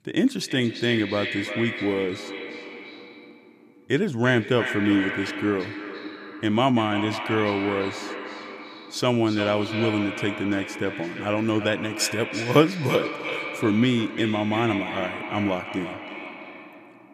The interesting thing about this week was, it has ramped up for me with this girl. In my mind, this girl was someone that I was willing to take the next step on. I don't know what that next step was, but for me, in my mind, I'm like, all right, I'm locked in.